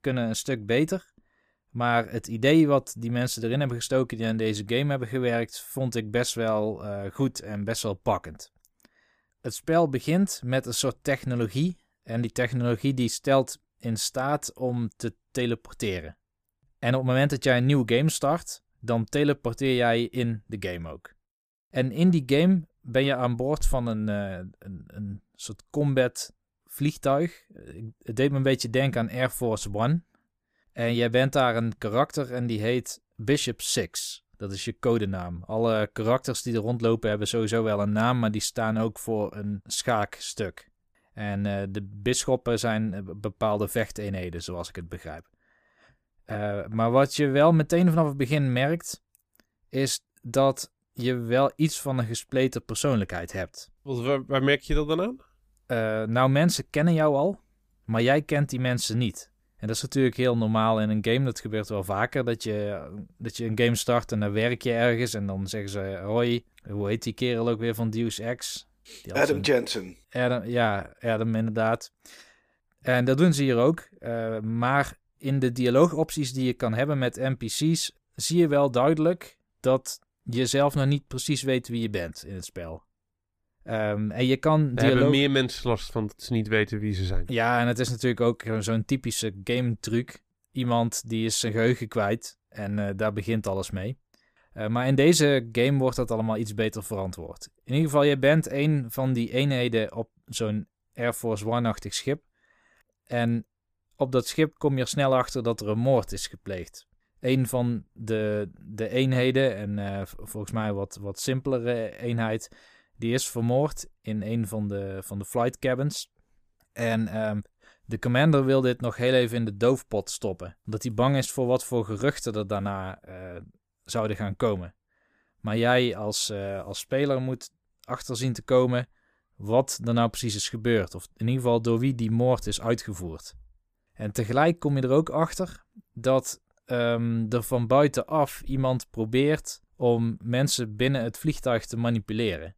kunnen een stuk beter. Maar het idee wat die mensen erin hebben gestoken die aan deze game hebben gewerkt vond ik best wel uh, goed en best wel pakkend. Het spel begint met een soort technologie en die technologie die stelt in staat om te teleporteren. En op het moment dat jij een nieuwe game start, dan teleporteer jij in de game ook. En in die game ben je aan boord van een, uh, een een soort combat vliegtuig. Het deed me een beetje denken aan Air Force One. En jij bent daar een karakter en die heet Bishop Six. Dat is je codenaam. Alle karakters die er rondlopen, hebben sowieso wel een naam, maar die staan ook voor een schaakstuk. En uh, de bisschoppen zijn bepaalde vechteenheden, zoals ik het begrijp. Uh, ja. Maar wat je wel meteen vanaf het begin merkt, is dat je wel iets van een gespleten persoonlijkheid hebt. Wat, waar merk je dat dan aan? Uh, nou, mensen kennen jou al, maar jij kent die mensen niet. En dat is natuurlijk heel normaal in een game. Dat gebeurt wel vaker: dat je, dat je een game start en dan werk je ergens. En dan zeggen ze: Hoi, hoe heet die kerel ook weer van Deus Ex? Die Adam zijn. Jensen. Adam, ja, Adam inderdaad. En dat doen ze hier ook. Uh, maar in de dialoogopties die je kan hebben met NPC's. zie je wel duidelijk dat je zelf nog niet precies weet wie je bent in het spel. Um, en je kan We dialoog... hebben meer mensen last van dat ze niet weten wie ze zijn. Ja, en het is natuurlijk ook uh, zo'n typische game-truc. Iemand die is zijn geheugen kwijt en uh, daar begint alles mee. Uh, maar in deze game wordt dat allemaal iets beter verantwoord. In ieder geval, je bent een van die eenheden op zo'n Air Force one schip. En op dat schip kom je er snel achter dat er een moord is gepleegd. Een van de, de eenheden, en uh, volgens mij een wat, wat simpelere eenheid... Die is vermoord in een van de, van de flight cabins. En um, de commander wil dit nog heel even in de doofpot stoppen. Omdat hij bang is voor wat voor geruchten er daarna uh, zouden gaan komen. Maar jij als, uh, als speler moet achter zien te komen. wat er nou precies is gebeurd. Of in ieder geval door wie die moord is uitgevoerd. En tegelijk kom je er ook achter dat um, er van buitenaf iemand probeert. om mensen binnen het vliegtuig te manipuleren.